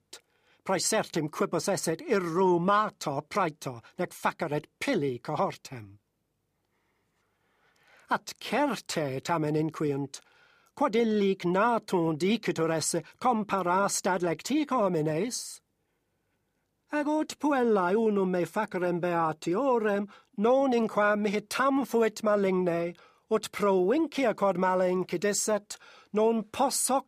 praesertim quibus esse irrumato praeto, nec faceret pili cohortem. At certe, tamen inquiunt, quod illic natum dicitur esse, comparast ad lectico homines, agud puellae unum me facerem orem, non inquam hitam fuit malignee, ut pro vincia quod male incidisset, non pos